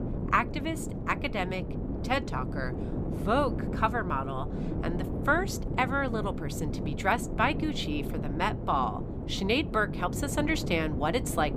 Activist, academic, TED Talker, Vogue cover model, and the first ever little person to be dressed by Gucci for the Met Ball shanade burke helps us understand what it's